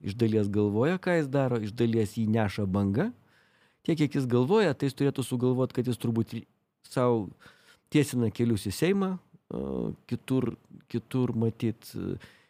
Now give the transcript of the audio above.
iš dalies galvoja, ką jis daro, iš dalies jį neša banga. Tiek jis galvoja, tai jis turėtų sugalvoti, kad jis turbūt savo tiesiną kelius į Seimą, kitur, kitur matyt